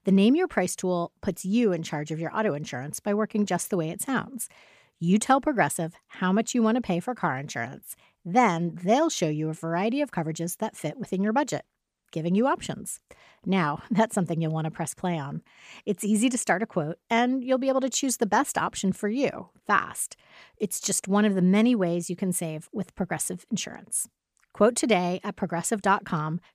The Name Your Price tool puts you in charge of your auto insurance by working just the way it sounds. You tell Progressive how much you want to pay for car insurance. Then they'll show you a variety of coverages that fit within your budget, giving you options. Now, that's something you'll want to press play on. It's easy to start a quote, and you'll be able to choose the best option for you fast. It's just one of the many ways you can save with Progressive Insurance. Quote today at progressive.com